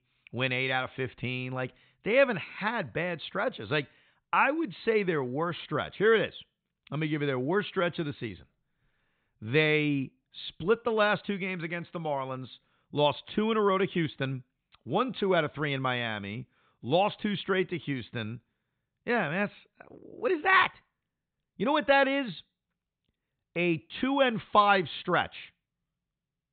win eight out of 15. Like they haven't had bad stretches. Like I would say their worst stretch, here it is. Let me give you their worst stretch of the season. They split the last two games against the Marlins, lost two in a row to Houston, won two out of three in Miami, lost two straight to Houston. Yeah, I man, what is that? You know what that is? A two and five stretch.